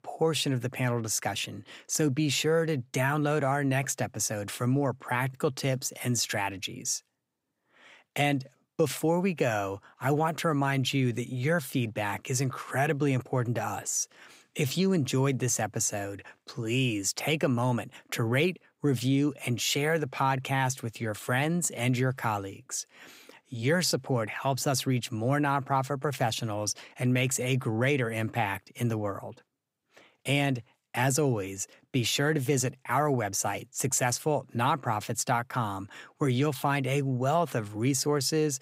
portion of the panel discussion, so be sure to download our next episode for more practical tips and strategies. And Before we go, I want to remind you that your feedback is incredibly important to us. If you enjoyed this episode, please take a moment to rate, review, and share the podcast with your friends and your colleagues. Your support helps us reach more nonprofit professionals and makes a greater impact in the world. And as always, be sure to visit our website successfulnonprofits.com where you'll find a wealth of resources